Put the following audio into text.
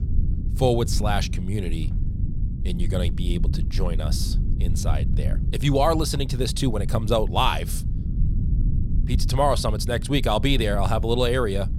forward slash community, and you're going to be able to join us inside there. If you are listening to this too when it comes out live, Pizza Tomorrow Summit's next week. I'll be there. I'll have a little area.